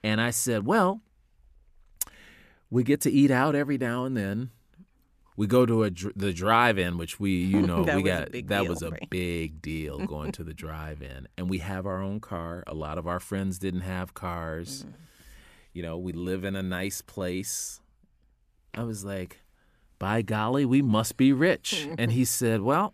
And I said, "Well, we get to eat out every now and then." We go to a the drive-in, which we, you know, we got that deal, was a right? big deal going to the drive-in, and we have our own car. A lot of our friends didn't have cars, mm-hmm. you know. We live in a nice place. I was like, "By golly, we must be rich!" and he said, "Well,